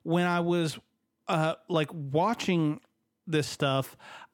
when I was uh like watching this stuff.